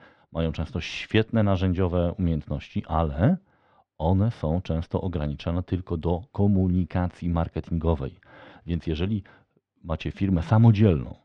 mają często świetne narzędziowe umiejętności, ale one są często ograniczone tylko do komunikacji marketingowej. Więc, jeżeli macie firmę samodzielną,